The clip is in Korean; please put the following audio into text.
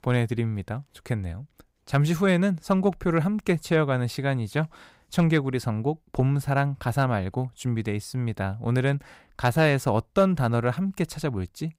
보내드립니다 좋겠네요 잠시 후에는 선곡표를 함께 채워가는 시간이죠 청개구리 선곡 봄사랑 가사 말고 준비되어 있습니다 오늘은 가사에서 어떤 단어를 함께 찾아볼지